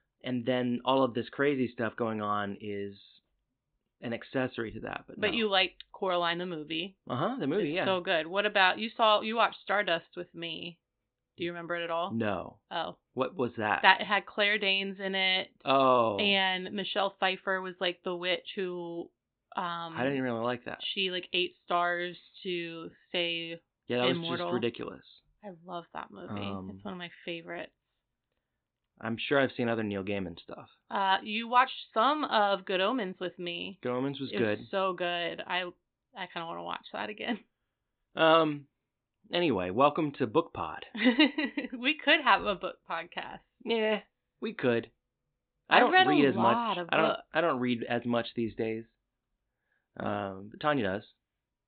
and then all of this crazy stuff going on is an accessory to that. But but no. you liked Coraline the movie, uh huh, the movie, it's yeah, so good. What about you saw you watched Stardust with me? Do you remember it at all? No. Oh, what was that? That had Claire Danes in it. Oh, and Michelle Pfeiffer was like the witch who. Um, I didn't even really like that. She like eight stars to say. Yeah, that immortal. was just ridiculous. I love that movie. Um, it's one of my favorites. I'm sure I've seen other Neil Gaiman stuff. Uh, you watched some of Good Omens with me. Good Omens was, it was good. So good. I I kind of want to watch that again. Um. Anyway, welcome to Book Pod. we could have a book podcast. Yeah, we could. I I've don't read, read a as lot much. Of I books. don't. I don't read as much these days um uh, tanya does